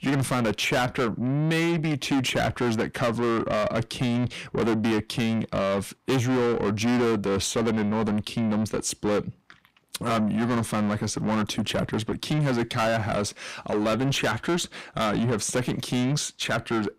You're going to find a chapter, maybe two chapters, that cover uh, a king, whether it be a king of Israel or Judah, the southern and northern kingdoms that split. Um, you're going to find, like I said, one or two chapters. But King Hezekiah has 11 chapters. Uh, you have Second Kings chapters